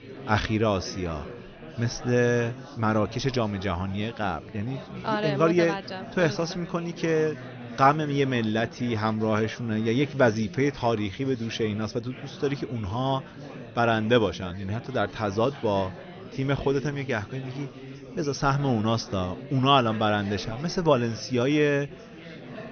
اخیر آسیا مثل مراکش جام جهانی قبل یعنی آره، انگار یه... تو برسته. احساس میکنی که غم یه ملتی همراهشونه یا یک وظیفه تاریخی به دوش ایناست و تو دوست داری که اونها برنده باشن یعنی حتی در تضاد با تیم خودت هم یه گهگاهی میگی بزا سهم اوناستا اونا الان برندش هم مثل والنسیای